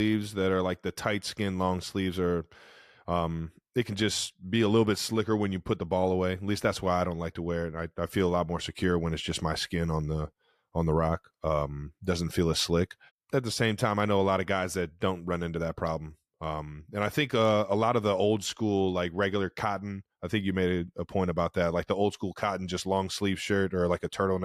that are like the tight skin long sleeves are. Um, it can just be a little bit slicker when you put the ball away. At least that's why I don't like to wear it. I, I feel a lot more secure when it's just my skin on the on the rock. Um, doesn't feel as slick. At the same time, I know a lot of guys that don't run into that problem. Um, and I think, uh, a lot of the old school, like regular cotton, I think you made a point about that. Like the old school cotton, just long sleeve shirt or like a